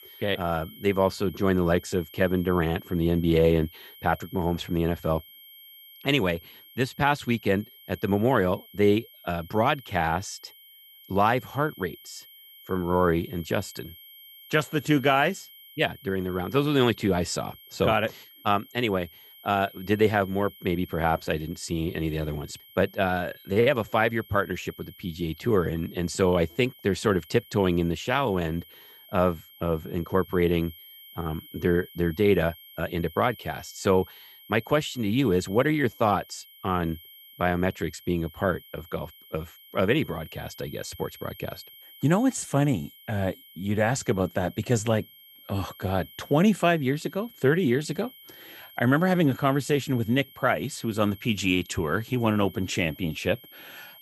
Okay. Uh, they've also joined the likes of Kevin Durant from the NBA and Patrick Mahomes from the NFL. Anyway, this past weekend at the memorial, they uh, broadcast live heart rates from Rory and Justin. Just the two guys. Yeah, during the rounds, those are the only two I saw. So got it. Um, anyway. Uh, did they have more? Maybe, perhaps I didn't see any of the other ones, but uh, they have a five-year partnership with the PGA Tour, and and so I think they're sort of tiptoeing in the shallow end, of of incorporating um, their their data uh, into broadcast. So, my question to you is: What are your thoughts on biometrics being a part of golf of of any broadcast? I guess sports broadcast. You know, it's funny uh, you'd ask about that because, like. Oh, God, 25 years ago, 30 years ago. I remember having a conversation with Nick Price, who was on the PGA tour. He won an open championship.